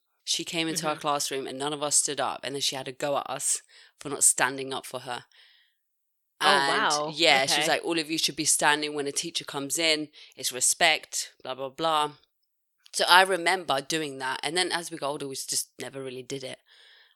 She came into mm-hmm. our classroom and none of us stood up, and then she had to go at us for not standing up for her. And, oh wow! Yeah, okay. she was like, all of you should be standing when a teacher comes in. It's respect, blah blah blah. So I remember doing that, and then as we got older, we just never really did it.